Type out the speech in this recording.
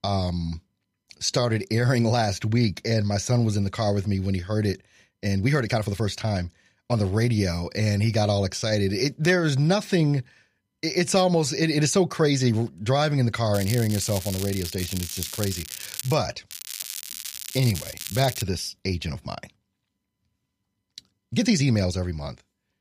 um, started airing last week, and my son was in the car with me when he heard it, and we heard it kind of for the first time on the radio, and he got all excited. It, there's nothing. It, it's almost it, it is so crazy driving in the car and hearing yourself on a radio station. It's just crazy, but anyway, back to this agent of mine. get these emails every month.